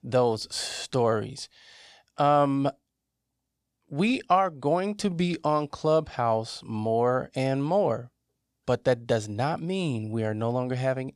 those stories. Um, we are going to be on Clubhouse more and more, but that does not mean we are no longer having